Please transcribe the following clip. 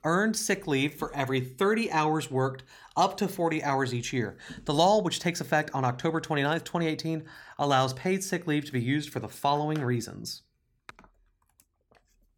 earned sick leave for every 30 hours worked up to 40 hours each year. The law, which takes effect on October 29, 2018, allows paid sick leave to be used for the following reasons